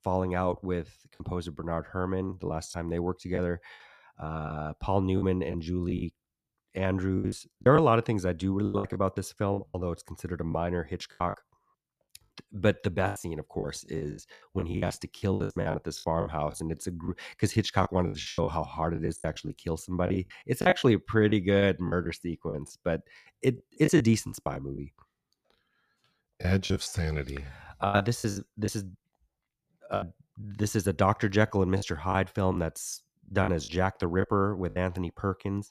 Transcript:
Falling out with composer Bernard Herman, the last time they worked together, uh, Paul Newman and Julie Andrews. There are a lot of things I do really like about this film, although it's considered a minor Hitchcock. But the best scene, of course, is when he has to kill this man at this farmhouse, and it's a because gr- Hitchcock wanted to show how hard it is to actually kill somebody. It's actually a pretty good murder sequence, but it it's a decent spy movie. Edge of Sanity. Uh, this is this is. A, this is a Doctor Jekyll and Mister Hyde film that's done as Jack the Ripper with Anthony Perkins,